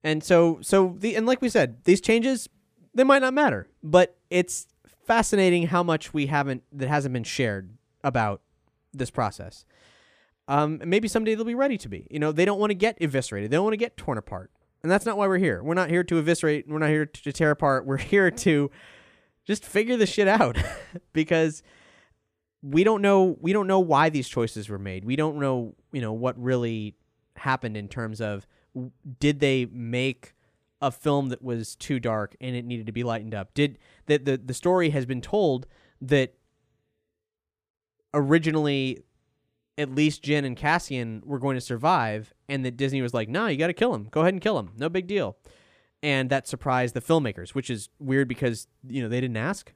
And so so the and like we said, these changes, they might not matter, but it's fascinating how much we haven't that hasn't been shared about this process. Um, and maybe someday they'll be ready to be. you know, they don't want to get eviscerated, they don't want to get torn apart, and that's not why we're here. We're not here to eviscerate, we're not here to, to tear apart. We're here to just figure this shit out because we don't know we don't know why these choices were made. We don't know you know what really happened in terms of. Did they make a film that was too dark and it needed to be lightened up? did the, the, the story has been told that originally at least Jen and Cassian were going to survive, and that Disney was like, "No, nah, you got to kill him. Go ahead and kill him. No big deal." And that surprised the filmmakers, which is weird because you know they didn't ask.